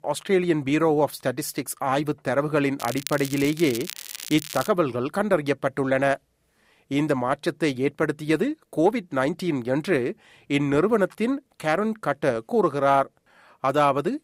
Australian bureau of ஸ்டடிஸ்டிக்ஸ் ஆய்வு தரவுகளின் அடிப்படையிலேயே இத்தகவல்கள் கண்டறியப்பட்டுள்ளன இந்த மாற்றத்தை ஏற்படுத்தியது கோவிட் நைன்டீன் என்று இந்நிறுவனத்தின் கேரன் கட்ட கூறுகிறார் அதாவது